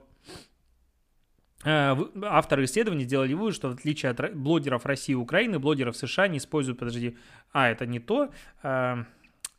Авторы исследования сделали вывод, что в отличие от блогеров России и Украины, блогеров США не используют... Подожди, а, это не то